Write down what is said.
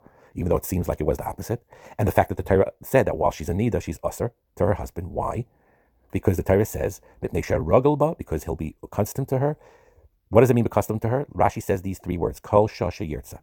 even though it seems like it was the opposite. And the fact that the Torah said that while she's a Nida, she's Usher to her husband. Why? Because the Torah says, Because he'll be constant to her. What does it mean by custom to her? Rashi says these three words, kol shah